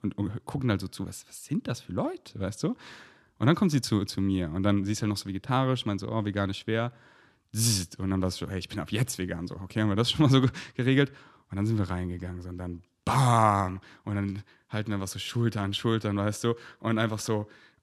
und, und gucken halt so zu, was, was sind das für Leute, weißt du? Und dann kommt sie zu, zu mir und dann sie ist ja halt noch so vegetarisch, meint so, oh, vegan ist schwer. Und dann war so, hey, ich bin ab jetzt vegan. So, okay, haben wir das schon mal so geregelt? Und dann sind wir reingegangen. So. Und dann, Bam. Und dann halten wir was so Schulter an Schultern, weißt du? Und einfach so,